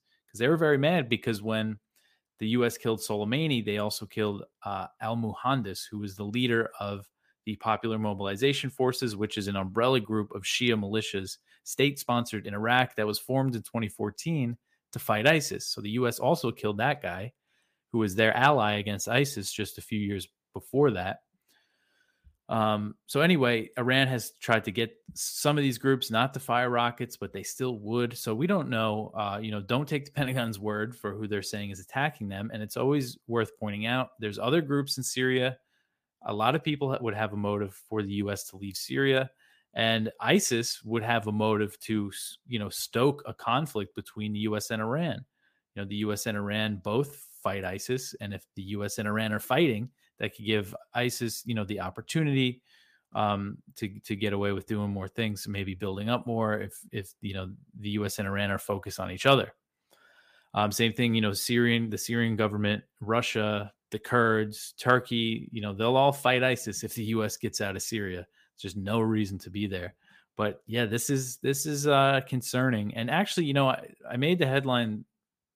they were very mad because when the U.S. killed Soleimani, they also killed uh, al Muhandas, who was the leader of the popular mobilization forces which is an umbrella group of shia militias state sponsored in iraq that was formed in 2014 to fight isis so the us also killed that guy who was their ally against isis just a few years before that um, so anyway iran has tried to get some of these groups not to fire rockets but they still would so we don't know uh, you know don't take the pentagon's word for who they're saying is attacking them and it's always worth pointing out there's other groups in syria a lot of people would have a motive for the U.S. to leave Syria, and ISIS would have a motive to, you know, stoke a conflict between the U.S. and Iran. You know, the U.S. and Iran both fight ISIS, and if the U.S. and Iran are fighting, that could give ISIS, you know, the opportunity um, to to get away with doing more things, maybe building up more. If if you know the U.S. and Iran are focused on each other, um, same thing. You know, Syrian the Syrian government, Russia the Kurds, Turkey, you know, they'll all fight ISIS if the US gets out of Syria. There's just no reason to be there. But yeah, this is this is uh concerning. And actually, you know, I, I made the headline